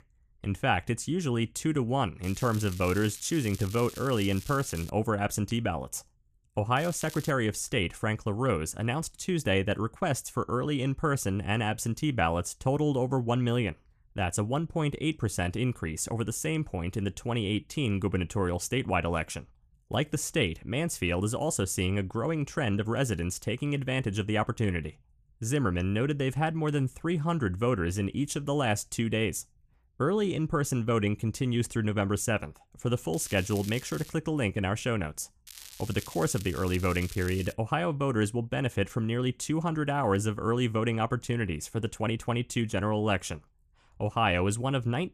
In fact, it's usually two to one in terms of voters choosing to vote early in person over absentee ballots. Ohio Secretary of State Frank LaRose announced Tuesday that requests for early in person and absentee ballots totaled over 1 million. That's a 1.8% increase over the same point in the 2018 gubernatorial statewide election. Like the state, Mansfield is also seeing a growing trend of residents taking advantage of the opportunity. Zimmerman noted they've had more than 300 voters in each of the last two days. Early in person voting continues through November 7th. For the full schedule, make sure to click the link in our show notes. Over the course of the early voting period, Ohio voters will benefit from nearly 200 hours of early voting opportunities for the 2022 general election. Ohio is one of